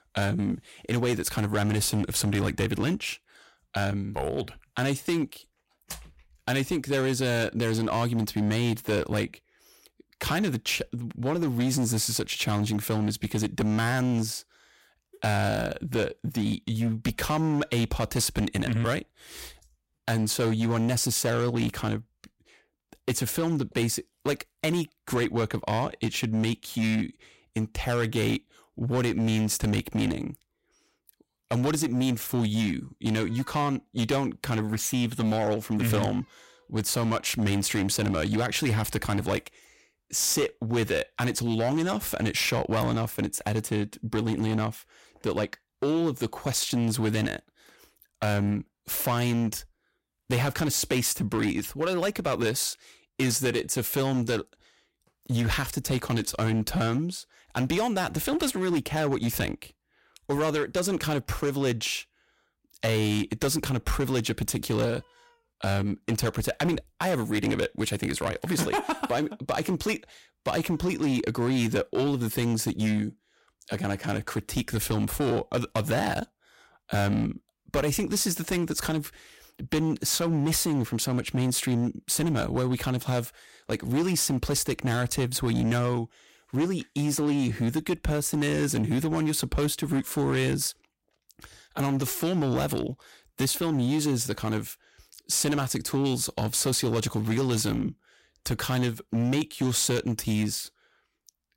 in a way that's kind of reminiscent of somebody like David Lynch. Um, Bold, and I think, and I think there is a there is an argument to be made that like, kind of the ch- one of the reasons this is such a challenging film is because it demands. Uh, the, the you become a participant in it, mm-hmm. right? And so you are necessarily kind of it's a film that basic like any great work of art, it should make you interrogate what it means to make meaning. And what does it mean for you? you know you can't you don't kind of receive the moral from the mm-hmm. film with so much mainstream cinema. You actually have to kind of like sit with it and it's long enough and it's shot well enough and it's edited brilliantly enough that like all of the questions within it um find they have kind of space to breathe what i like about this is that it's a film that you have to take on its own terms and beyond that the film doesn't really care what you think or rather it doesn't kind of privilege a it doesn't kind of privilege a particular um interpret i mean i have a reading of it which i think is right obviously but i but i complete but i completely agree that all of the things that you again, i kind of critique the film for, are, are there, um, but i think this is the thing that's kind of been so missing from so much mainstream cinema, where we kind of have like really simplistic narratives where you know really easily who the good person is and who the one you're supposed to root for is. and on the formal level, this film uses the kind of cinematic tools of sociological realism to kind of make your certainties